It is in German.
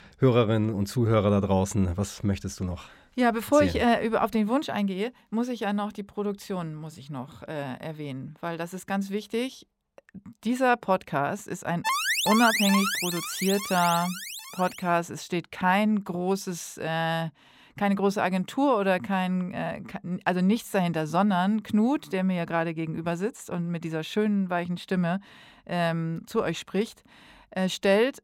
Hörerinnen und Zuhörer da draußen? Was möchtest du noch? Erzählen? Ja, bevor ich äh, über, auf den Wunsch eingehe, muss ich ja noch die Produktion muss ich noch, äh, erwähnen, weil das ist ganz wichtig. Dieser Podcast ist ein unabhängig produzierter Podcast. Es steht kein großes, keine große Agentur oder kein also nichts dahinter, sondern Knut, der mir ja gerade gegenüber sitzt und mit dieser schönen, weichen Stimme zu euch spricht, stellt.